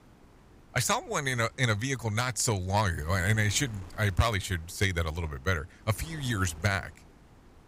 i saw one in a, in a vehicle not so long ago and i shouldn't i probably should say that a little bit better a few years back